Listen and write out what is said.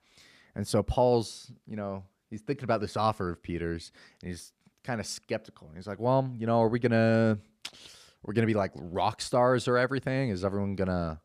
And so Paul's, you know, he's thinking about this offer of Peter's and he's kind of skeptical and he's like, well, you know, are we going to, we're going to be like rock stars or everything is everyone going to